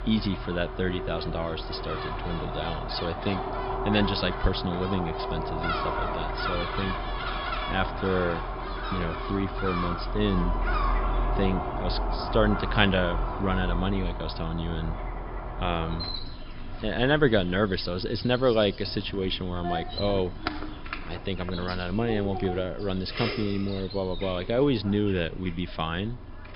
easy for that $30000 to start to dwindle down so i think and then just like personal living expenses and stuff like that so i think after you know three four months in thing i was starting to kind of run out of money like i was telling you and um, i never got nervous though it's never like a situation where i'm like oh i think i'm going to run out of money i won't be able to run this company anymore blah blah blah like i always knew that we'd be fine